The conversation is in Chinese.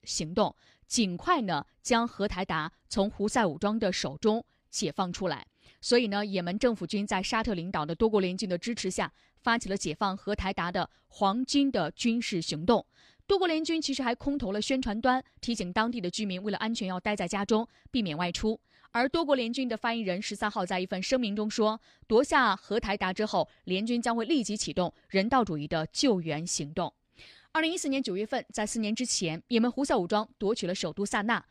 行动，尽快呢将荷台达从胡塞武装的手中解放出来。所以呢，也门政府军在沙特领导的多国联军的支持下，发起了解放荷台达的黄金的军事行动。多国联军其实还空投了宣传单，提醒当地的居民为了安全要待在家中，避免外出。而多国联军的发言人十三号在一份声明中说，夺下和台达之后，联军将会立即启动人道主义的救援行动。二零一四年九月份，在四年之前，也门胡塞武装夺取了首都萨那